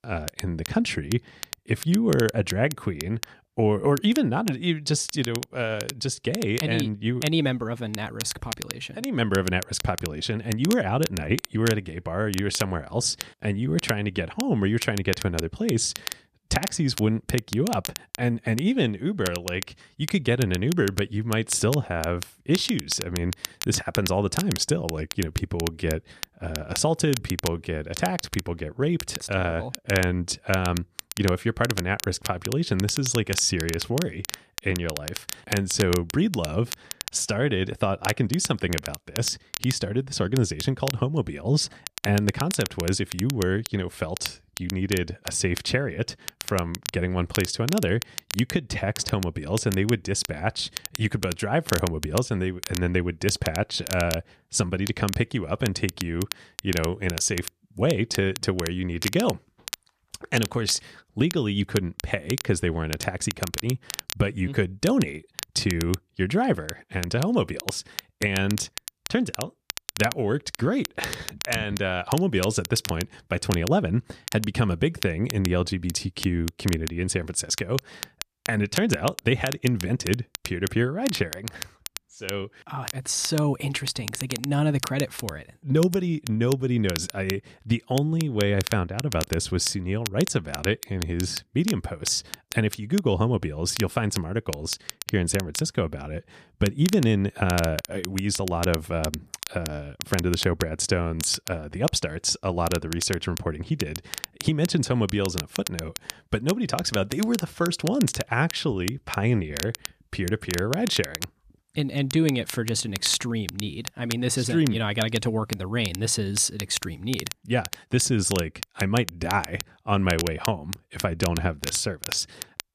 uh, in the country if you were a drag queen or, or even not just you know, uh, just gay any, and you. Any member of an at-risk population. Any member of an at-risk population, and you were out at night. You were at a gay bar. or You were somewhere else, and you were trying to get home, or you were trying to get to another place. Taxis wouldn't pick you up, and and even Uber, like you could get in an Uber, but you might still have issues. I mean, this happens all the time. Still, like you know, people get uh, assaulted, people get attacked, people get raped, it's uh, and. Um, you know, if you're part of an at-risk population, this is like a serious worry in your life. And so, Breedlove started, thought I can do something about this. He started this organization called Homobiles, and the concept was if you were, you know, felt you needed a safe chariot from getting one place to another, you could text Homobiles, and they would dispatch. You could both drive for Homobiles, and they, and then they would dispatch uh, somebody to come pick you up and take you, you know, in a safe way to to where you need to go. And of course, legally, you couldn't pay because they weren't a taxi company, but you Mm -hmm. could donate to your driver and to Homobiles. And turns out that worked great. Mm -hmm. And uh, Homobiles, at this point, by 2011, had become a big thing in the LGBTQ community in San Francisco. And it turns out they had invented peer to peer ride sharing. So oh, that's so interesting because they get none of the credit for it. Nobody, nobody knows. I, the only way I found out about this was Sunil writes about it in his Medium posts, and if you Google homobiles, you'll find some articles here in San Francisco about it. But even in uh, we used a lot of um, uh, friend of the show Brad Stone's uh, The Upstarts, a lot of the research reporting he did, he mentions homobiles in a footnote, but nobody talks about it. they were the first ones to actually pioneer peer to peer ride sharing. And, and doing it for just an extreme need. I mean, this extreme. isn't you know, I gotta get to work in the rain. This is an extreme need. Yeah. This is like I might die on my way home if I don't have this service.